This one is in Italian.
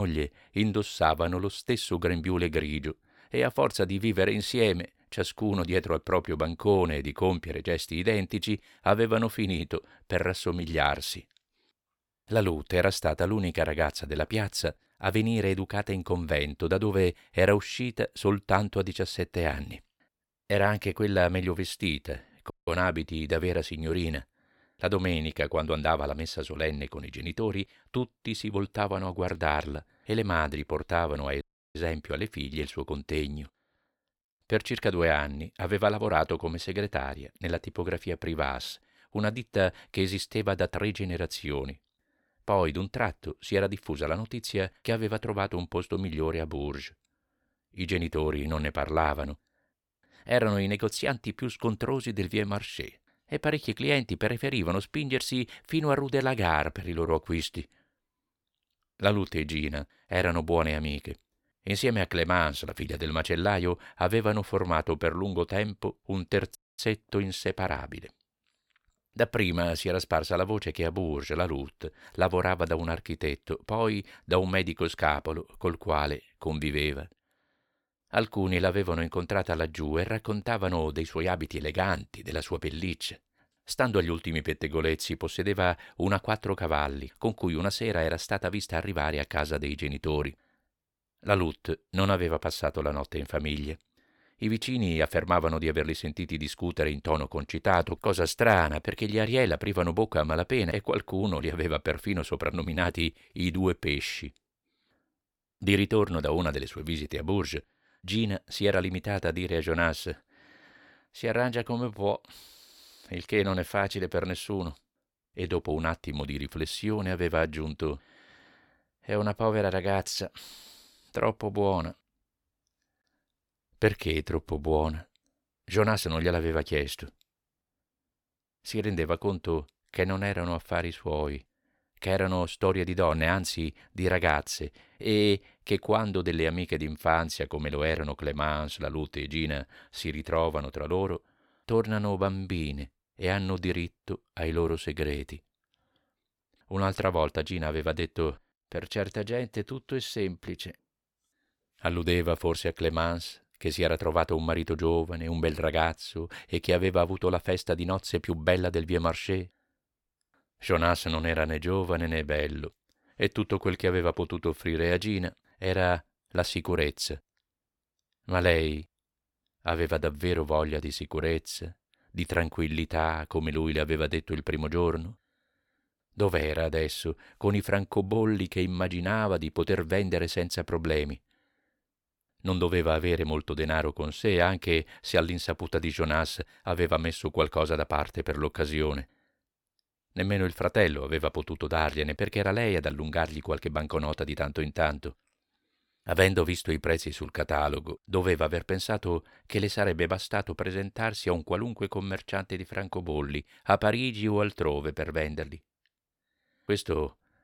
indossavano lo stesso grembiule grigio e a forza di vivere insieme, ciascuno dietro al proprio bancone e di compiere gesti identici, avevano finito per rassomigliarsi. La Lutte era stata l'unica ragazza della piazza a venire educata in convento, da dove era uscita soltanto a diciassette anni. Era anche quella meglio vestita, con abiti da vera signorina. La domenica, quando andava alla messa solenne con i genitori, tutti si voltavano a guardarla e le madri portavano a esempio alle figlie il suo contegno. Per circa due anni aveva lavorato come segretaria nella tipografia Privas, una ditta che esisteva da tre generazioni. Poi, d'un tratto, si era diffusa la notizia che aveva trovato un posto migliore a Bourges. I genitori non ne parlavano. Erano i negozianti più scontrosi del vie Marché. E parecchi clienti preferivano spingersi fino a Rue de la Gare per i loro acquisti. La lutte e Gina erano buone amiche. Insieme a Clemence, la figlia del macellaio, avevano formato per lungo tempo un terzetto inseparabile. Dapprima si era sparsa la voce che a Bourges la lutte lavorava da un architetto, poi da un medico scapolo col quale conviveva. Alcuni l'avevano incontrata laggiù e raccontavano dei suoi abiti eleganti, della sua pelliccia. Stando agli ultimi pettegolezzi, possedeva una quattro cavalli, con cui una sera era stata vista arrivare a casa dei genitori. La lutte non aveva passato la notte in famiglia. I vicini affermavano di averli sentiti discutere in tono concitato, cosa strana perché gli Ariel aprivano bocca a malapena e qualcuno li aveva perfino soprannominati i due pesci. Di ritorno da una delle sue visite a Bourges, Gina si era limitata a dire a Jonas: Si arrangia come può, il che non è facile per nessuno. E dopo un attimo di riflessione aveva aggiunto: È una povera ragazza. Troppo buona. Perché è troppo buona. Jonas non gliel'aveva chiesto. Si rendeva conto che non erano affari suoi, che erano storie di donne, anzi di ragazze, e che quando delle amiche d'infanzia, come lo erano Clemence, la e Gina si ritrovano tra loro, tornano bambine e hanno diritto ai loro segreti. Un'altra volta Gina aveva detto: per certa gente tutto è semplice. Alludeva forse a Clemence che si era trovato un marito giovane, un bel ragazzo, e che aveva avuto la festa di nozze più bella del Vie Marché? Jonas non era né giovane né bello, e tutto quel che aveva potuto offrire a Gina era la sicurezza. Ma lei aveva davvero voglia di sicurezza, di tranquillità, come lui le aveva detto il primo giorno? Dov'era adesso, con i francobolli che immaginava di poter vendere senza problemi? Non doveva avere molto denaro con sé, anche se all'insaputa di Jonas aveva messo qualcosa da parte per l'occasione. Nemmeno il fratello aveva potuto dargliene, perché era lei ad allungargli qualche banconota di tanto in tanto. Avendo visto i prezzi sul catalogo, doveva aver pensato che le sarebbe bastato presentarsi a un qualunque commerciante di francobolli a Parigi o altrove per venderli. Questo